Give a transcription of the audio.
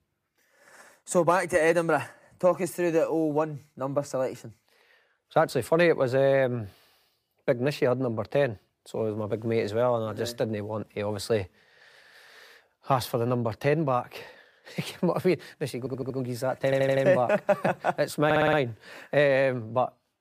So back to Edinburgh. Talk us through the O1 number selection. It's actually funny, it was um big he had number 10, so it was my big mate mm-hmm. as well, and I just didn't want He obviously asked for the number ten back. what I mean, is that ten back. it's mine. Um, but